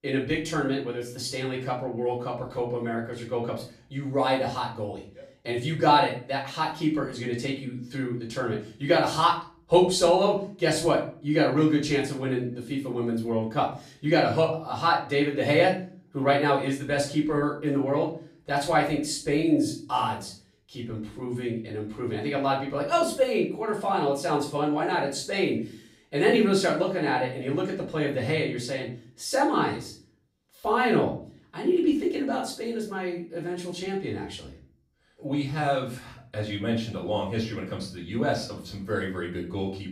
in a big tournament, whether it's the Stanley Cup or World Cup or Copa Americas or Gold Cups, you ride a hot goalie. Yep. And if you got it, that hot keeper is going to take you through the tournament. You got a hot Hope Solo. Guess what? You got a real good chance of winning the FIFA Women's World Cup. You got a, ho- a hot David De Gea, who right now is the best keeper in the world. That's why I think Spain's odds keep improving and improving. I think a lot of people are like, oh, Spain, quarterfinal. It sounds fun. Why not? It's Spain. And then you really start looking at it and you look at the play of De Gea, you're saying, semis, final. I need to be thinking about Spain as my eventual champion, actually. We have, as you mentioned, a long history when it comes to the U.S. of some very, very good